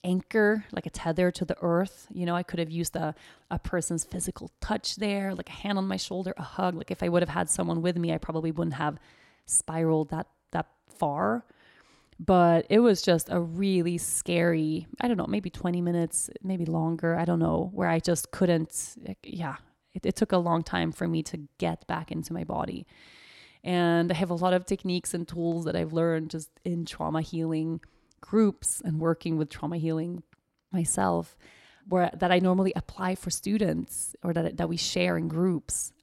anchor like a tether to the earth you know i could have used a, a person's physical touch there like a hand on my shoulder a hug like if i would have had someone with me i probably wouldn't have spiraled that that far but it was just a really scary i don't know maybe 20 minutes maybe longer i don't know where i just couldn't yeah it, it took a long time for me to get back into my body and i have a lot of techniques and tools that i've learned just in trauma healing groups and working with trauma healing myself where that I normally apply for students or that that we share in groups